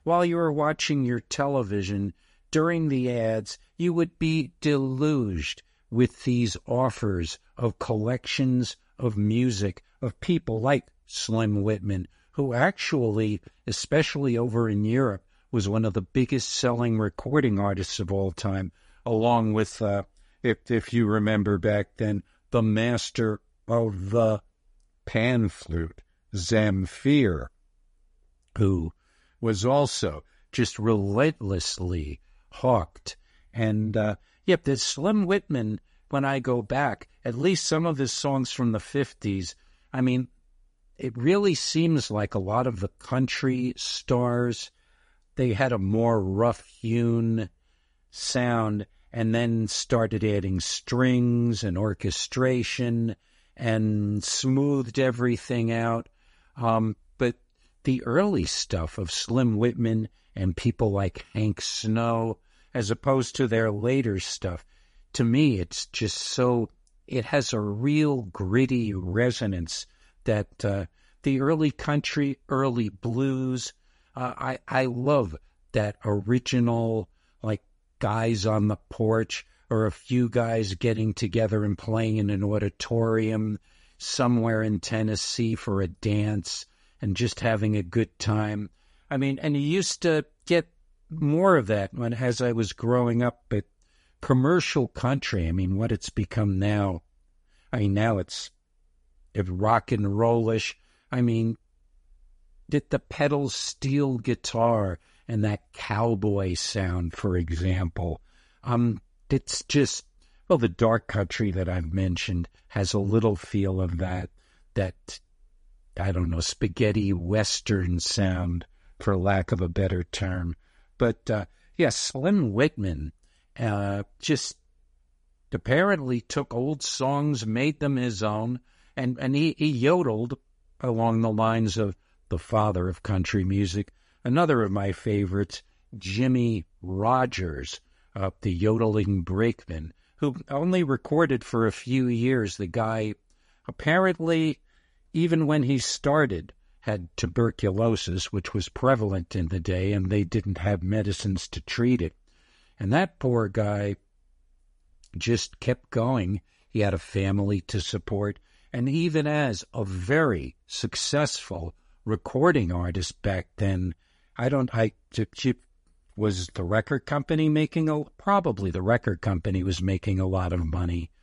While you were watching your television. During the ads, you would be deluged with these offers of collections of music of people like Slim Whitman, who actually, especially over in Europe, was one of the biggest selling recording artists of all time, along with, uh, if, if you remember back then, the master of the pan flute, Zamphir, who was also just relentlessly talked and uh, yep, there's Slim Whitman, when I go back, at least some of his songs from the 50s, I mean, it really seems like a lot of the country stars, they had a more rough-hewn sound and then started adding strings and orchestration and smoothed everything out. Um, but the early stuff of Slim Whitman and people like Hank Snow, as opposed to their later stuff, to me, it's just so it has a real gritty resonance that uh, the early country, early blues. Uh, I I love that original, like guys on the porch or a few guys getting together and playing in an auditorium somewhere in Tennessee for a dance and just having a good time. I mean, and you used to get. More of that when as I was growing up, but commercial country. I mean, what it's become now. I mean, now it's it's rock and rollish. I mean, did the pedal steel guitar and that cowboy sound, for example. Um, it's just well, the dark country that I've mentioned has a little feel of that. That I don't know spaghetti western sound, for lack of a better term. But uh, yes, Slim Whitman uh, just apparently took old songs, made them his own, and, and he, he yodeled along the lines of the father of country music. Another of my favorites, Jimmy Rogers, uh, the yodeling brakeman, who only recorded for a few years. The guy, apparently, even when he started, had tuberculosis, which was prevalent in the day, and they didn't have medicines to treat it. And that poor guy just kept going. He had a family to support, and even as a very successful recording artist back then, I don't. I was the record company making a probably the record company was making a lot of money,